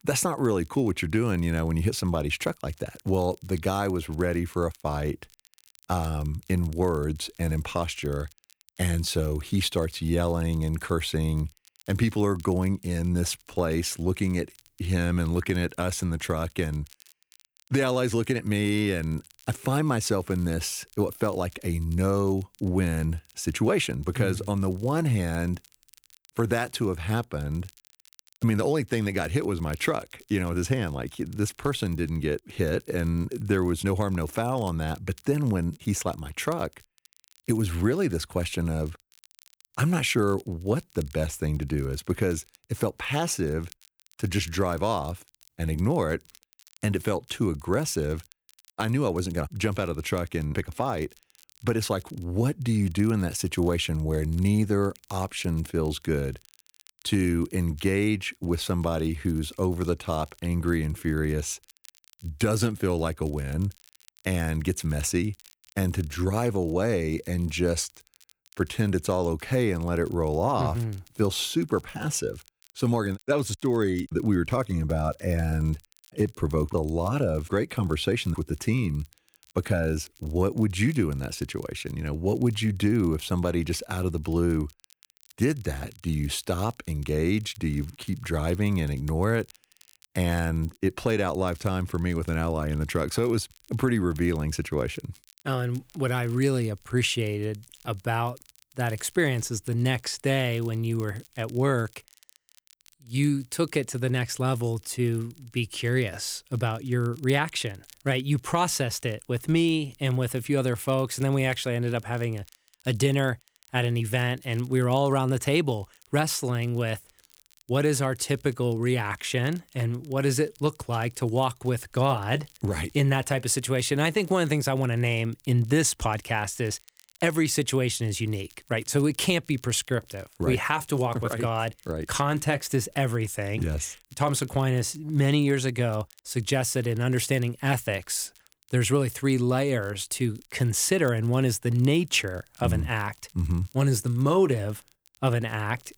that's not really cool what you're doing, you know, when you hit somebody's truck like that. Well, the guy was ready for a fight um, in words and in posture. And so he starts yelling and cursing, and people are going in this place looking at him and looking at us in the truck, and the allies looking at me. And I find myself in this what felt like a no win situation because, mm-hmm. on the one hand, for that to have happened, I mean, the only thing that got hit was my truck, you know, with his hand. Like this person didn't get hit, and there was no harm, no foul on that. But then when he slapped my truck, it was really this question of, I'm not sure what the best thing to do is because it felt passive to just drive off and ignore it. And it felt too aggressive. I knew I wasn't going to jump out of the truck and pick a fight. But it's like, what do you do in that situation where neither option feels good to engage with somebody who's over the top, angry and furious, doesn't feel like a win and gets messy? And to drive away and just pretend it's all okay and let it roll off mm-hmm. feels super passive. So, Morgan, that was the story that we were talking about. And it provoked a lot of great conversation with the team because what would you do in that situation? You know, what would you do if somebody just out of the blue did that? Do you stop, engage? Do you keep driving and ignore it? And it played out lifetime for me with an ally in the truck. So it was a pretty revealing situation. Oh, and what I really appreciated about that experience is the next day when you were at work, you took it to the next level to be curious about your reaction, right? You processed it with me and with a few other folks. And then we actually ended up having a, a dinner at an event, and we were all around the table wrestling with. What is our typical reaction and what does it look like to walk with God right. in that type of situation? And I think one of the things I want to name in this podcast is every situation is unique, right? So it can't be prescriptive. Right. We have to walk with right. God. Right. Context is everything. Yes. Thomas Aquinas, many years ago, suggested in understanding ethics, there's really three layers to consider. And one is the nature of mm-hmm. an act, mm-hmm. one is the motive of an act